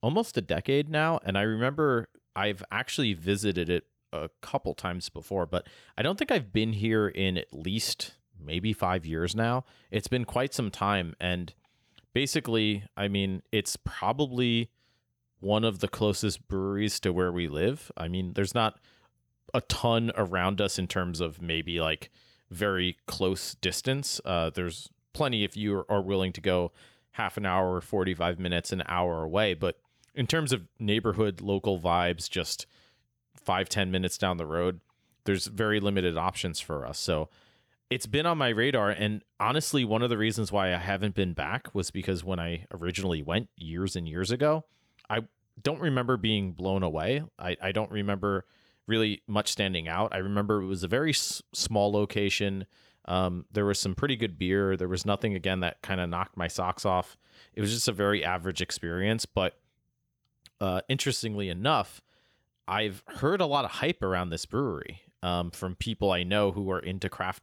almost a decade now and I remember I've actually visited it a couple times before, but I don't think I've been here in at least maybe five years now. It's been quite some time and basically, I mean, it's probably, one of the closest breweries to where we live i mean there's not a ton around us in terms of maybe like very close distance uh, there's plenty if you are willing to go half an hour 45 minutes an hour away but in terms of neighborhood local vibes just five ten minutes down the road there's very limited options for us so it's been on my radar and honestly one of the reasons why i haven't been back was because when i originally went years and years ago i don't remember being blown away I, I don't remember really much standing out i remember it was a very s- small location um, there was some pretty good beer there was nothing again that kind of knocked my socks off it was just a very average experience but uh, interestingly enough i've heard a lot of hype around this brewery um, from people i know who are into